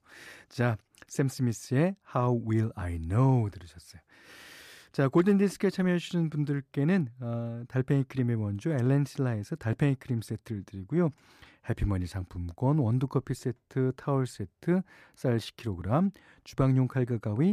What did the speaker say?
자샘 스미스의 How Will I Know 들으셨어요 자 골든 디스크에 참여해 주시는 분들께는 어, 달팽이 크림의 원조 엘렌틸라에서 달팽이 크림 세트를 드리고요 해피머니 상품권 원두 커피 세트 타월 세트 쌀 10kg 주방용 칼과 가위